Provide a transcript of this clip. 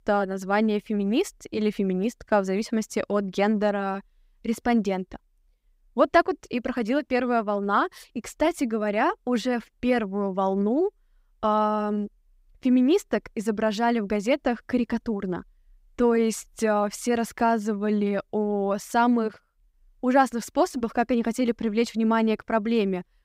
название ⁇ Феминист ⁇ или ⁇ Феминистка ⁇ в зависимости от гендера респондента. Вот так вот и проходила первая волна. И, кстати говоря, уже в первую волну э, феминисток изображали в газетах карикатурно. То есть э, все рассказывали о самых ужасных способах, как они хотели привлечь внимание к проблеме.